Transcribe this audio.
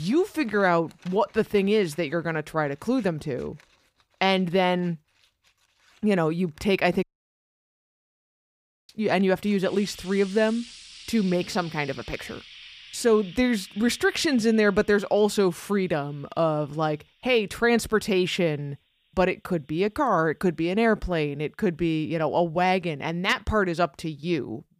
You figure out what the thing is that you're going to try to clue them to. And then you know you take i think you, and you have to use at least 3 of them to make some kind of a picture so there's restrictions in there but there's also freedom of like hey transportation but it could be a car it could be an airplane it could be you know a wagon and that part is up to you